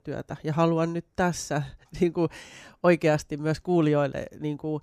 työtä, ja haluan nyt tässä niinku, oikeasti myös kuulijoille niinku,